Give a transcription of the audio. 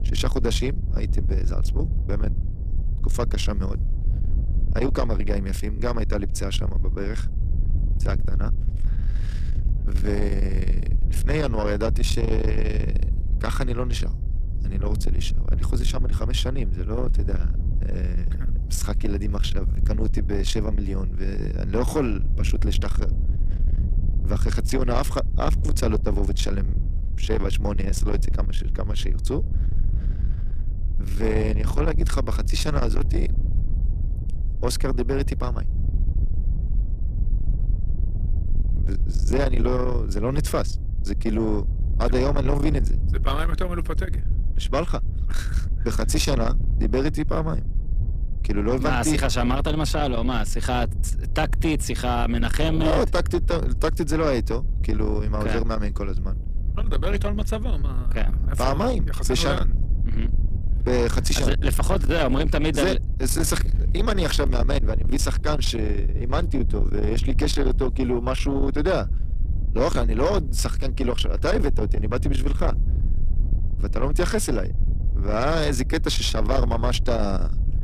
חודשים הייתי בזלסבורג, באמת, תקופה קשה מאוד. היו כמה רגעים יפים, גם הייתה לי פציעה שם בברך, פציעה קטנה, ולפני ינואר ידעתי שככה אני לא נשאר. אני לא רוצה להישאר, אני חוזר שם לחמש שנים, זה לא, אתה יודע, משחק ילדים עכשיו, קנו אותי בשבע מיליון, ואני לא יכול פשוט להשתחרר. ואחרי חצי עונה אף קבוצה לא תבוא ותשלם שבע, שמונה, עשר, לא יצא כמה כמה שירצו. ואני יכול להגיד לך, בחצי שנה הזאתי, אוסקר דיבר איתי פעמיים. זה אני לא, זה לא נתפס, זה כאילו, עד היום אני לא מבין את זה. זה פעמיים יותר מלופטג. נשבע לך, בחצי שנה דיבר איתי פעמיים. כאילו לא הבנתי. מה השיחה שאמרת למשל, או לא. מה, שיחה טקטית, שיחה מנחמת? לא, טקטית, טקטית זה לא היה איתו, כאילו כן. עם העוזר מאמן כן. כל הזמן. לא, לדבר איתו על מצבו, מה... כן. פעמיים, בשנה. בחצי שנה. אז לפחות, אתה יודע, אומרים תמיד על... זה, אני... זה, זה שחק... אם אני עכשיו מאמן ואני מביא שחקן שאימנתי אותו ויש לי קשר איתו, כאילו משהו, אתה יודע, לא אחי, אני לא עוד שחקן כאילו עכשיו, אתה הבאת אותי, אני באתי בשבילך. ואתה לא מתייחס אליי. והיה איזה קטע ששבר ממש את ה...